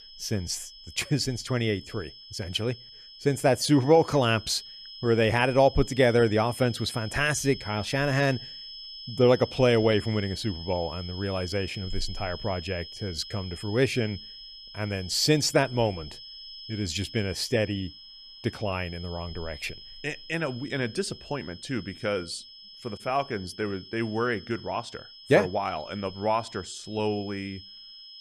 since, the, since 28-3 essentially since that super bowl collapse where they had it all put together the offense was fantastic kyle shanahan they're like a play away from winning a super bowl and the realization of this entire project has come to fruition and then since that moment it has just been a steady decline in the wrong direction in, in a and in a disappointment too because for the Falcons, they were they were a good roster for yeah. a while, and the roster slowly